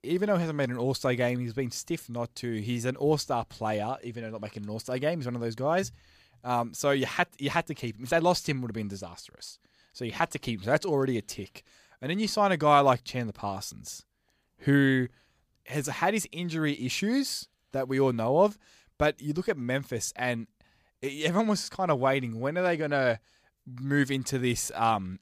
even though he hasn't made an all star game, he's been stiff not to. He's an all star player, even though not making an all star game. He's one of those guys. Um, so you had you had to keep him. If They lost him would have been disastrous. So you had to keep him. So that's already a tick. And then you sign a guy like Chandler Parsons, who has had his injury issues that we all know of. But you look at Memphis and. Everyone was kind of waiting. When are they going to move into this, um,